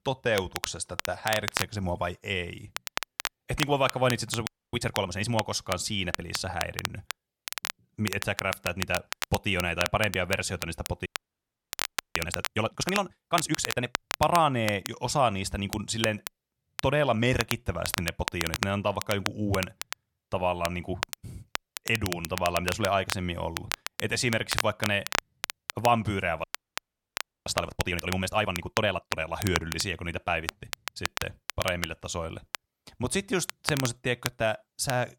toteutuksesta, että häiritseekö se mua vai ei. Että niin kuin, vaikka vain itse Witcher 3, niin ei se mua koskaan siinä pelissä häirinnyt. Että sä kräftäät niitä potioneita tai parempia versioita niistä potioneista, jolla, koska niillä on kans yksi, että ne paranee osa niistä niin kuin, silleen todella merkittävästi ne potionit. Ne antaa vaikka jonkun uuden tavallaan niin kuin, edun tavallaan, mitä oli aikaisemmin ollut. Et esimerkiksi vaikka ne vampyyrejä vastaalevat potionit oli mun mielestä aivan niin kuin, todella, todella hyödyllisiä, kun niitä päivitti sitten paremmille tasoille. Mut sitten just semmoiset, että sä...